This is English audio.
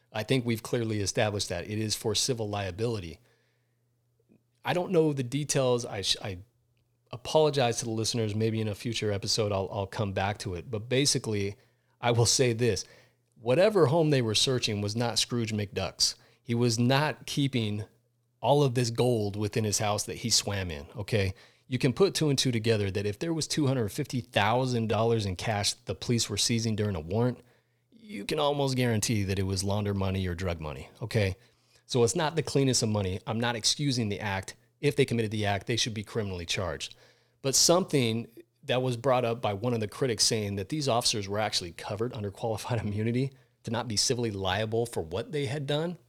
I think we've clearly established that it is for civil liability. I don't know the details. I sh- i apologize to the listeners maybe in a future episode I'll, I'll come back to it but basically i will say this whatever home they were searching was not scrooge mcduck's he was not keeping all of this gold within his house that he swam in okay you can put two and two together that if there was $250000 in cash that the police were seizing during a warrant you can almost guarantee that it was laundered money or drug money okay so it's not the cleanest of money i'm not excusing the act if they committed the act, they should be criminally charged. but something that was brought up by one of the critics saying that these officers were actually covered under qualified immunity to not be civilly liable for what they had done.